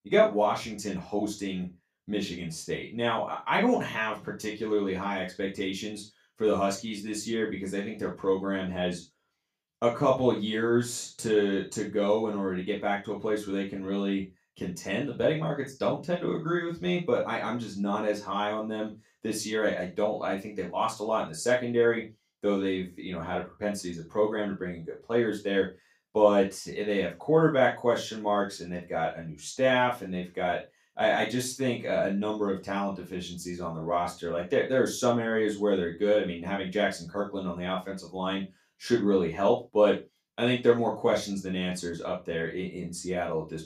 you got washington hosting michigan state now i don't have particularly high expectations for the huskies this year because i think their program has a couple years to to go in order to get back to a place where they can really contend the betting markets don't tend to agree with me but I, i'm just not as high on them this year I, I don't i think they lost a lot in the secondary though they've you know had a propensity as a program to bring in good players there but they have quarterback question marks and they've got a new staff and they've got i, I just think a number of talent deficiencies on the roster like there, there are some areas where they're good i mean having jackson kirkland on the offensive line should really help but I think there're more questions than answers up there in Seattle at this